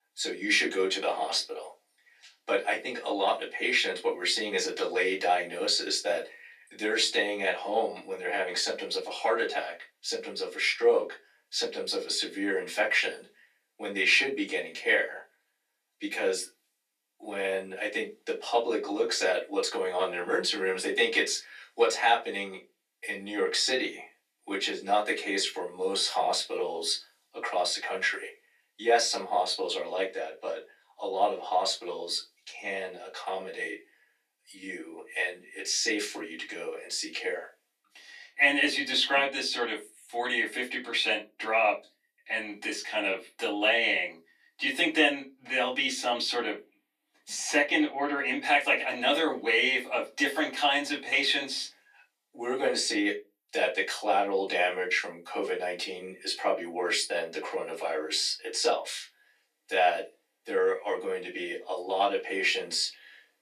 So you should go to the hospital. But I think a lot of patients, what we're seeing is a delayed diagnosis that they're staying at home when they're having symptoms of a heart attack, symptoms of a stroke. Symptoms of a severe infection when they should be getting care. Because when I think the public looks at what's going on in emergency rooms, they think it's what's happening in New York City, which is not the case for most hospitals across the country. Yes, some hospitals are like that, but a lot of hospitals can accommodate you and it's safe for you to go and seek care. And as you describe this sort of 40 or 50% drop, and this kind of delaying. Do you think then there'll be some sort of second order impact, like another wave of different kinds of patients? We're going to see that the collateral damage from COVID 19 is probably worse than the coronavirus itself, that there are going to be a lot of patients